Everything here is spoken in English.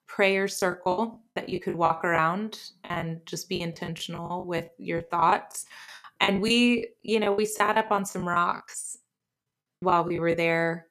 prayer circle that you could walk around and just be intentional with your thoughts. And we, you know, we sat up on some rocks while we were there.